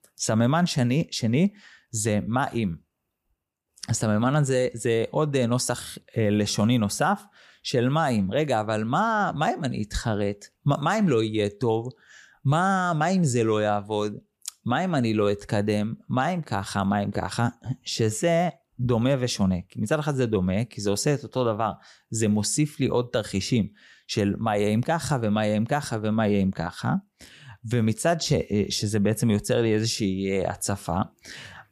סממן שני, שני זה מה אם. הסממן הזה זה עוד נוסח לשוני נוסף של מה אם. רגע אבל מה, מה אם אני אתחרט? מה, מה אם לא יהיה טוב? מה, מה אם זה לא יעבוד? מה אם אני לא אתקדם? מה אם ככה? מה אם ככה? שזה דומה ושונה, כי מצד אחד זה דומה, כי זה עושה את אותו דבר, זה מוסיף לי עוד תרחישים של מה יהיה אם ככה ומה יהיה אם ככה ומה יהיה אם ככה, ומצד ש, שזה בעצם יוצר לי איזושהי הצפה,